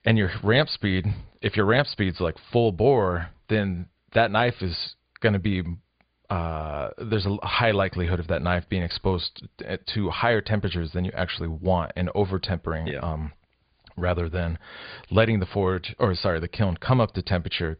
and your ramp speed if your ramp speeds like full bore then that knife is, Going to be, uh, there's a high likelihood of that knife being exposed to higher temperatures than you actually want and over tempering yeah. um, rather than letting the forge or, sorry, the kiln come up to temperature,